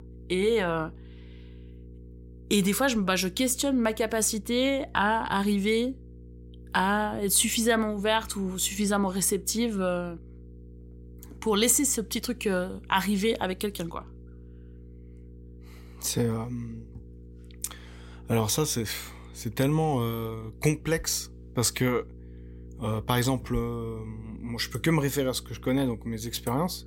et euh, et des fois, je, bah, je questionne ma capacité à arriver à être suffisamment ouverte ou suffisamment réceptive pour laisser ce petit truc arriver avec quelqu'un. Quoi. C'est, euh, alors ça, c'est, c'est tellement euh, complexe parce que, euh, par exemple, euh, moi, je ne peux que me référer à ce que je connais, donc mes expériences.